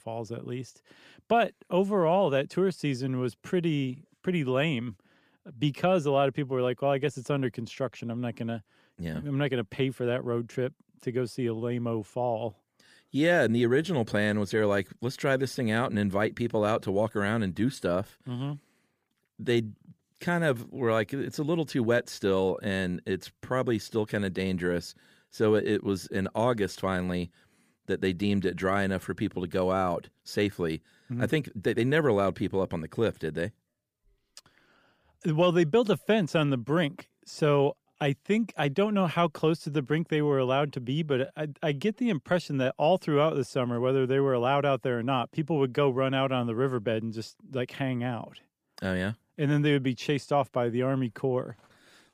Falls at least. But overall, that tour season was pretty, pretty lame, because a lot of people were like, "Well, I guess it's under construction. I'm not gonna, yeah, I'm not gonna pay for that road trip to go see a lameo fall." Yeah, and the original plan was they are like, "Let's try this thing out and invite people out to walk around and do stuff." Mm-hmm. They kind of we're like it's a little too wet still and it's probably still kind of dangerous so it was in august finally that they deemed it dry enough for people to go out safely mm-hmm. i think they never allowed people up on the cliff did they well they built a fence on the brink so i think i don't know how close to the brink they were allowed to be but i, I get the impression that all throughout the summer whether they were allowed out there or not people would go run out on the riverbed and just like hang out oh yeah and then they would be chased off by the army corps.